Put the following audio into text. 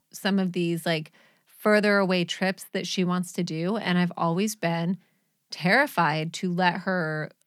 some of these, like, further away trips that she wants to do and i've always been terrified to let her